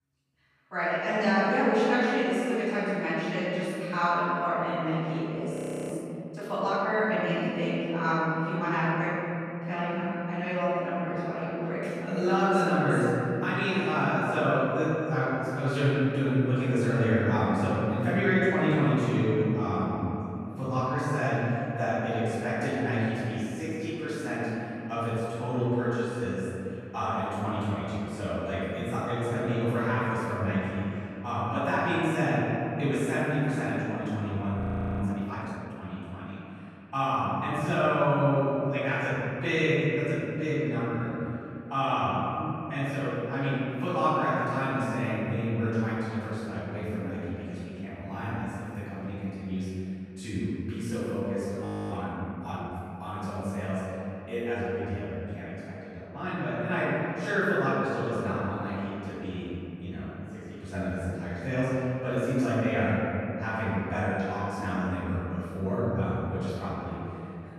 right and uh yeah, we should actually this is a good time to mention just how important Nike is to foot locker. I mean I think um if you want to break kale, you know I know you love the numbers why don't you break down the love numbers the for numbers us? I mean uh so th- I was I was doing doing looking at this earlier um so in February 2022 um Foot locker said that it expected Nike to be 60 percent of its total purchases. Uh, in 2022, so like it's it was going to be over half was from Nike. Um, but that being said, it was 70% in 2021 and 75% in 2020. Um, and so like that's a big that's a big number. Um, mm-hmm. And so I mean, Foot Footlocker at the time was saying we we're trying to diversify away from Nike because we can't rely on this if the company continues to be so focused on on on its own sales. It as a retailer can't expect it down the line, but and I'm sure Foot Locker still does not want Nike to be, you know, 60% of its entire sales. But it seems like they are having better talks now than they were before, um, which is probably